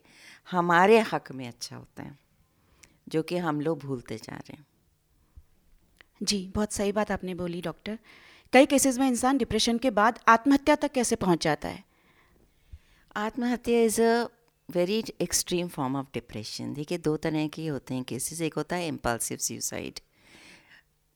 हमारे हक में अच्छा होता है जो कि हम लोग भूलते जा रहे हैं जी बहुत सही बात आपने बोली डॉक्टर कई केसेस में इंसान डिप्रेशन के बाद आत्महत्या तक कैसे पहुंच जाता है आत्महत्या इज इस... a very extreme form of depression देखिए दो तरह के होते हैं केसेस एक होता है इम्पलसिव सुसाइड